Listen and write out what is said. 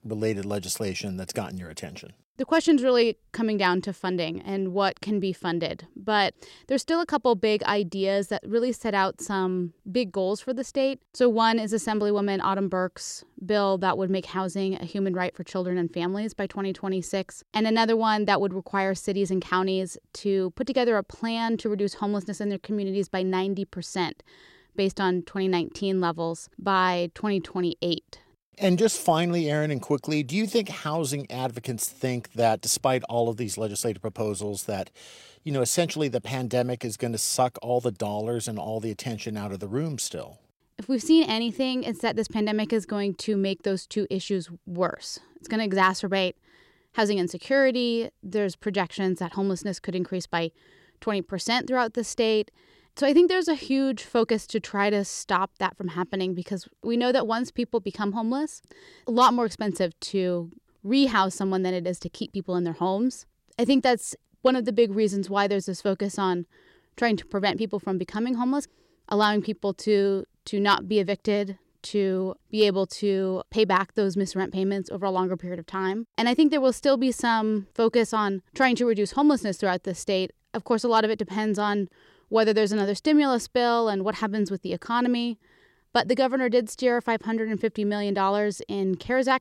related legislation that's gotten your attention? The question's really coming down to funding and what can be funded. But there's still a couple big ideas that really set out some big goals for the state. So one is Assemblywoman Autumn Burke's bill that would make housing a human right for children and families by 2026, and another one that would require cities and counties to put together a plan to reduce homelessness in their communities by 90% based on 2019 levels by 2028 and just finally aaron and quickly do you think housing advocates think that despite all of these legislative proposals that you know essentially the pandemic is going to suck all the dollars and all the attention out of the room still if we've seen anything it's that this pandemic is going to make those two issues worse it's going to exacerbate housing insecurity there's projections that homelessness could increase by 20% throughout the state so I think there's a huge focus to try to stop that from happening because we know that once people become homeless, it's a lot more expensive to rehouse someone than it is to keep people in their homes. I think that's one of the big reasons why there's this focus on trying to prevent people from becoming homeless, allowing people to to not be evicted, to be able to pay back those misrent payments over a longer period of time. And I think there will still be some focus on trying to reduce homelessness throughout the state. Of course a lot of it depends on whether there's another stimulus bill and what happens with the economy. But the governor did steer $550 million in CARES